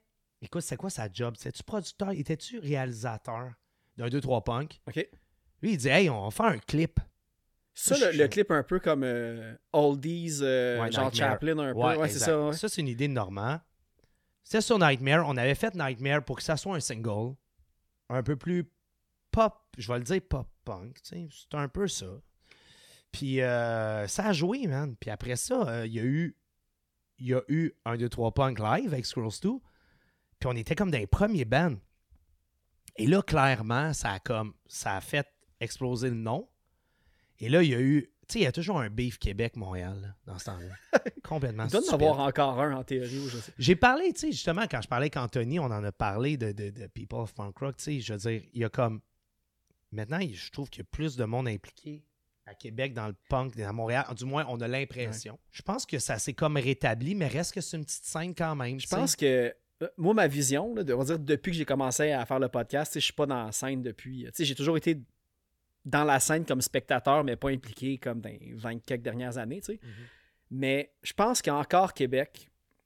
Écoute, c'est quoi sa job? C'est-tu producteur? étais tu réalisateur d'un deux, trois punk? OK. Lui, il dit Hey, on va faire un clip ça le, le clip un peu comme euh, Oldies, These euh, ouais, Chaplin un peu ouais, ouais, c'est ça, ouais. ça c'est une idée de Norman C'était sur Nightmare on avait fait Nightmare pour que ça soit un single un peu plus pop je vais le dire pop punk c'est un peu ça puis euh, ça a joué man puis après ça il euh, y a eu il y a eu un deux trois punk live avec Scrolls 2. puis on était comme dans les premiers bands et là clairement ça a comme ça a fait exploser le nom et là, il y a eu. Tu sais, il y a toujours un beef Québec-Montréal dans ce temps-là. Complètement. Tu dois en avoir encore un en théorie. Aujourd'hui. J'ai parlé, tu sais, justement, quand je parlais avec Anthony, on en a parlé de, de, de People of Punk Rock. Tu sais, je veux dire, il y a comme. Maintenant, je trouve qu'il y a plus de monde impliqué à Québec dans le punk dans Montréal. Du moins, on a l'impression. Ouais. Je pense que ça s'est comme rétabli, mais reste que c'est une petite scène quand même. Je t'sais pense que... que. Moi, ma vision, là, de, on va dire, depuis que j'ai commencé à faire le podcast, je suis pas dans la scène depuis. Tu sais, j'ai toujours été. Dans la scène comme spectateur, mais pas impliqué comme dans les 24 dernières années. Tu sais. mm-hmm. Mais je pense qu'encore Québec,